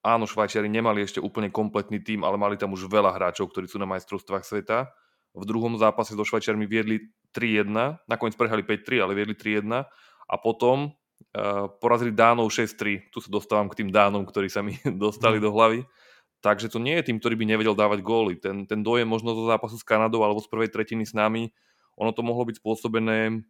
áno, Švajčiari nemali ešte úplne kompletný tým, ale mali tam už veľa hráčov, ktorí sú na majstrovstvách sveta. V druhom zápase so Švajčiarmi viedli 3-1, nakoniec prehali 5-3, ale viedli 3-1 a potom Uh, porazili Dánov 6-3, tu sa dostávam k tým Dánom, ktorí sa mi dostali do hlavy. Takže to nie je tým, ktorý by nevedel dávať góly. Ten, ten dojem možno zo zápasu s Kanadou alebo z prvej tretiny s nami, ono to mohlo byť spôsobené